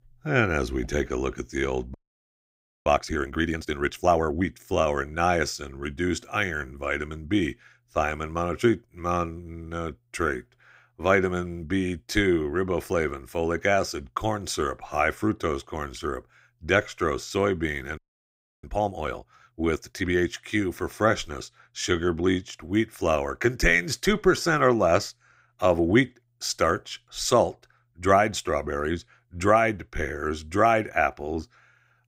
And as we take a look at the old box here, ingredients: enriched flour, wheat flour, niacin, reduced iron, vitamin B, thiamin mononitrate, vitamin B2, riboflavin, folic acid, corn syrup, high fructose corn syrup, dextrose, soybean, and palm oil. With TBHQ for freshness, sugar bleached wheat flour contains 2% or less of wheat starch, salt, dried strawberries, dried pears, dried apples,